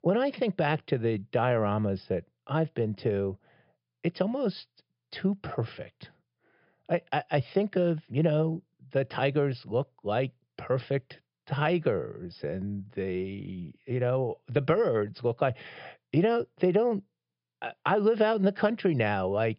when i think back to the dioramas that i've been to, it's almost too perfect. I, I think of, you know, the tigers look like perfect tigers and they, you know, the birds look like, you know, they don't, I live out in the country now,